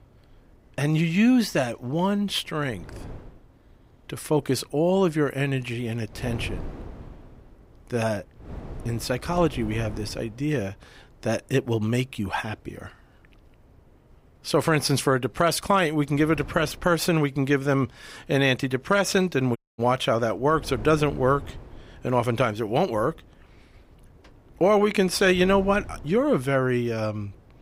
and you use that one strength to focus all of your energy and attention that in psychology we have this idea that it will make you happier so for instance for a depressed client we can give a depressed person we can give them an antidepressant and we can watch how that works or doesn't work and oftentimes it won't work or we can say you know what you're a very um,